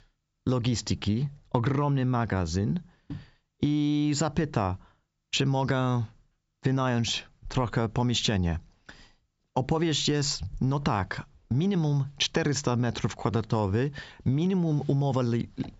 logistyki, ogromny magazyn i zapyta, czy mogę wynająć trochę pomieszczenie. Opowieść jest: no tak, minimum 400 metrów kwadratowych, minimum umowa. Li-